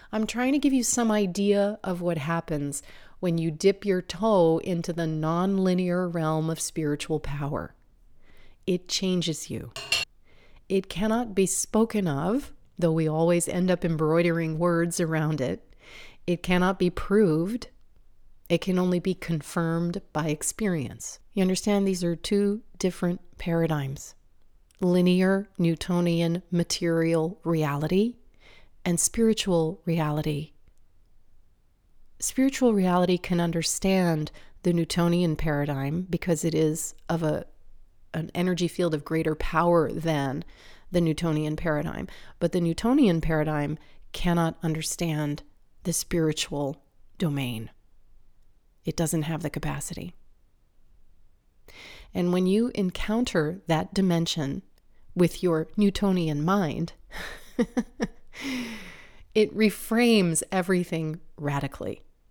I'm trying to give you some idea of what happens when you dip your toe into the nonlinear realm of spiritual power. It changes you. It cannot be spoken of, though we always end up embroidering words around it. It cannot be proved, it can only be confirmed by experience. You understand, these are two different paradigms linear Newtonian material reality and spiritual reality spiritual reality can understand the Newtonian paradigm because it is of a an energy field of greater power than the Newtonian paradigm but the Newtonian paradigm cannot understand the spiritual domain it doesn't have the capacity and when you encounter that dimension with your Newtonian mind, it reframes everything radically.